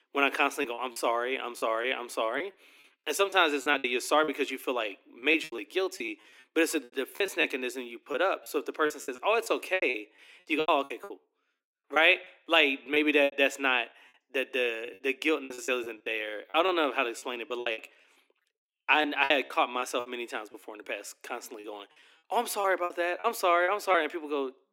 when i constantly go i'm sorry i'm sorry i'm sorry and sometimes it's not that you're sorry because you feel like majorly guilty but it's a defense mechanism you put up so if the person says oh it's okay you go oh okay cool right like maybe that that's not that the the guilt necessarily isn't there i don't know how to explain it but like i i had caught myself many times before in the past constantly going oh i'm sorry about that i'm sorry i'm sorry and people go